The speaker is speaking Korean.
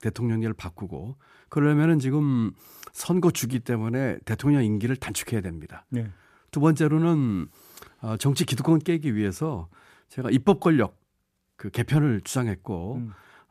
대통령 제를 바꾸고 그러면은 지금 선거 주기 때문에 대통령 임기를 단축해야 됩니다 네. 두 번째로는 정치 기득권을 깨기 위해서 제가 입법 권력 그 개편을 주장했고